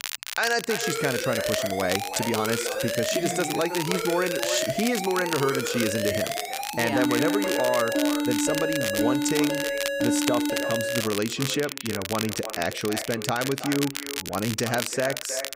and I think she's kind of trying to push him away, to be honest, because she just mm-hmm. doesn't like that. He's more into, she, he is more into her than she is into him. And yeah. then whenever you are, then somebody wanting... The stuff that comes with the relationship, you know, wanting to actually spend time with you, wanting to have sex,